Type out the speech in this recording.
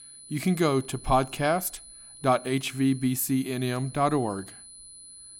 you can go to podcast. Dot .hvbcnm.org